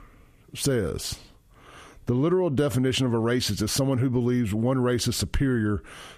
says The literal definition of a racist is someone who believes one race is superior